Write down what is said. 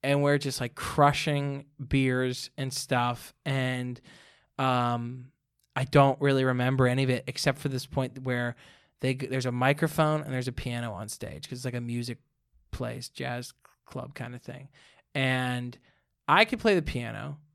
and we're just like crushing beers and stuff. And um, I don't really remember any of it except for this point where they, there's a microphone and there's a piano on stage because it's like a music place, jazz club kind of thing. And I could play the piano